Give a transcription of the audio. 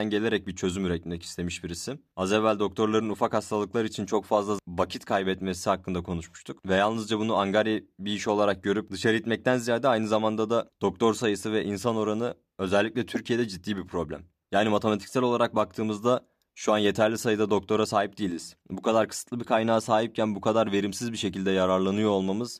gelerek bir çözüm üretmek istemiş birisi. Az evvel doktorların ufak hastalıklar için çok fazla vakit kaybetmesi hakkında konuşmuştuk ve yalnızca bunu angari bir iş olarak görüp dışarı itmekten ziyade aynı zamanda da doktor sayısı ve insan oranı özellikle Türkiye'de ciddi bir problem. Yani matematiksel olarak baktığımızda. Şu an yeterli sayıda doktora sahip değiliz. Bu kadar kısıtlı bir kaynağa sahipken bu kadar verimsiz bir şekilde yararlanıyor olmamız